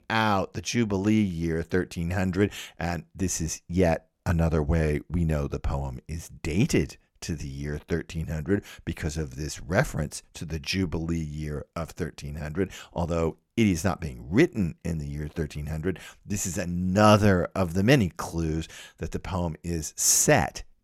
out the jubilee year 1300 and this is yet another way we know the poem is dated to the year 1300 because of this reference to the jubilee year of 1300 although it is not being written in the year 1300 this is another of the many clues that the poem is set